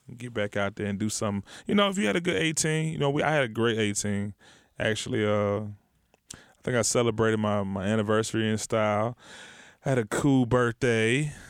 get back out there and do something. You know, if you had a good eighteen, you know, we I had a great eighteen. Actually, uh, I think I celebrated my, my anniversary in style. I Had a cool birthday.